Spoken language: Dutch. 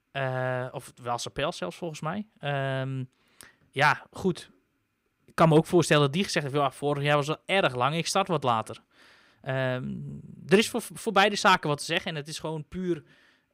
uh, of welsappel zelfs volgens mij. Um, ja, goed. Ik kan me ook voorstellen dat hij gezegd heeft, vorig jaar was wel erg lang, ik start wat later. Um, er is voor, voor beide zaken wat te zeggen en het is gewoon puur